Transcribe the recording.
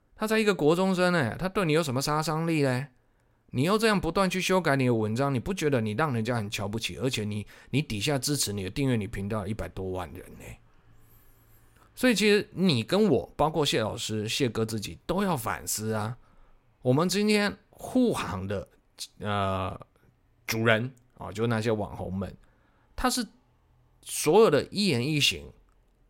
他在一个国中生呢，他对你有什么杀伤力呢？你又这样不断去修改你的文章，你不觉得你让人家很瞧不起？而且你，你底下支持你的订阅你频道一百多万人呢，所以其实你跟我，包括谢老师、谢哥自己，都要反思啊。我们今天护航的，呃，主人啊、哦，就那些网红们，他是所有的一言一行